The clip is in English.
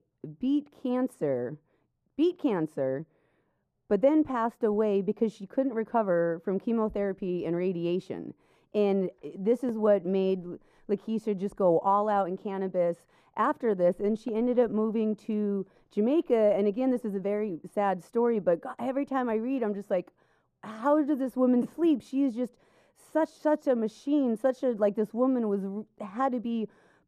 beat cancer Beat cancer, but then passed away because she couldn't recover from chemotherapy and radiation. And this is what made Lakeisha just go all out in cannabis after this. And she ended up moving to Jamaica. And again, this is a very sad story. But God, every time I read, I'm just like, how did this woman sleep? She is just such such a machine. Such a like this woman was had to be.